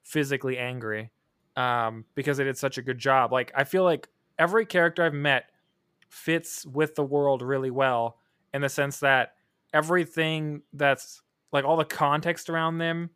physically angry um, because they did such a good job. Like, I feel like every character I've met fits with the world really well in the sense that everything that's like all the context around them